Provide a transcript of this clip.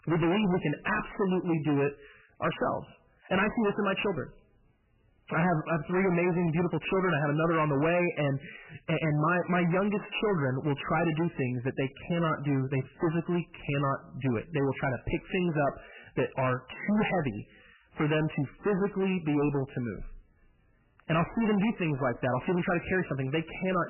we believe we can absolutely do it ourselves and i see this in my children I have, I have three amazing, beautiful children. I have another on the way. And, and my, my youngest children will try to do things that they cannot do. They physically cannot do it. They will try to pick things up that are too heavy for them to physically be able to move. And I'll see them do things like that. I'll see them try to carry something they cannot